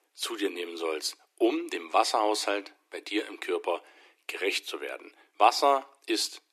zu dir nehmen sollst, um dem Wasserhaushalt bei dir im Körper gerecht zu werden. Wasser ist